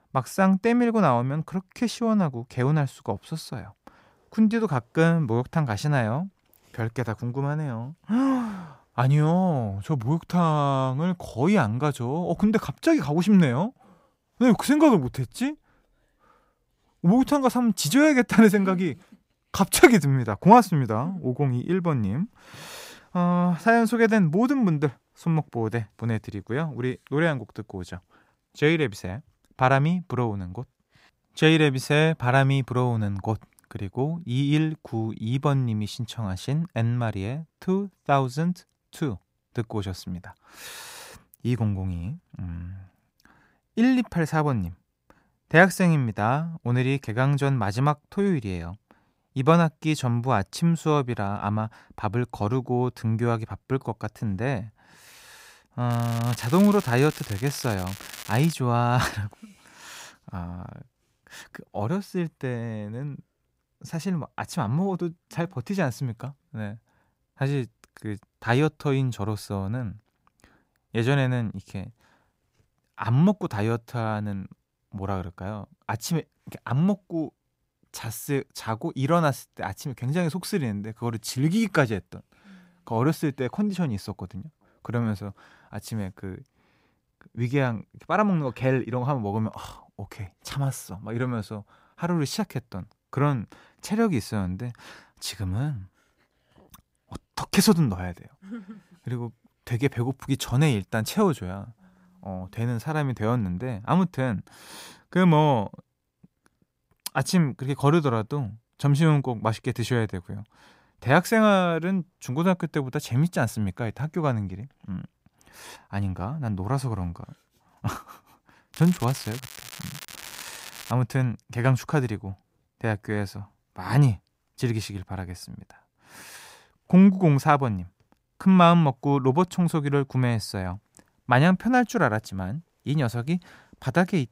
막상 때밀고 나오면 그렇게 시원하고 개운할 수가 없었어요 쿤디도 가끔 목욕탕 가시나요? 별게 다 궁금하네요 아니요. 저 목욕탕을 거의 안 가죠. 어, 근데 갑자기 가고 싶네요. 왜그 생각을 못했지? 목욕탕 가서 한번 지져야겠다는 생각이 갑자기 듭니다. 고맙습니다. 5021번님. 어, 사연 소개된 모든 분들 손목 보호대 보내드리고요. 우리 노래 한곡 듣고 오죠. 제이레빗의 바람이 불어오는 곳 제이레빗의 바람이 불어오는 곳 그리고 2192번님이 신청하신 엔마리의 2 0 0 0투 듣고 오셨습니다 2002 음. 1284번님 대학생입니다 오늘이 개강 전 마지막 토요일이에요 이번 학기 전부 아침 수업이라 아마 밥을 거르고 등교하기 바쁠 것 같은데 어, 자동으로 다이어트 되겠어요 아이 좋아 어, 그 어렸을 때는 사실 뭐 아침 안 먹어도 잘 버티지 않습니까 네. 사실 그 다이어터인 저로서는 예전에는 이렇게 안 먹고 다이어트 하는 뭐라 그럴까요? 아침에 이렇게 안 먹고 잤스, 자고 자 일어났을 때 아침에 굉장히 속쓰리는데 그거를 즐기기까지 했던 그 어렸을 때 컨디션이 있었거든요. 그러면서 아침에 그위궤양 빨아먹는 거겔 이런 거 한번 먹으면 아, 어, 오케이 참았어. 막 이러면서 하루를 시작했던 그런 체력이 있었는데 지금은 어떻서든 넣어야 돼요. 그리고 되게 배고프기 전에 일단 채워줘야 어, 되는 사람이 되었는데 아무튼 그뭐 아침 그렇게 거르더라도 점심은 꼭 맛있게 드셔야 되고요. 대학생활은 중고등학교 때보다 재밌지 않습니까? 학교 가는 길이 음. 아닌가? 난 놀아서 그런가? 전 좋았어요 그때. 음. 아무튼 개강 축하드리고 대학교에서 많이 즐기시길 바라겠습니다. 0904번님, 큰 마음 먹고 로봇 청소기를 구매했어요. 마냥 편할 줄 알았지만 이 녀석이 바닥에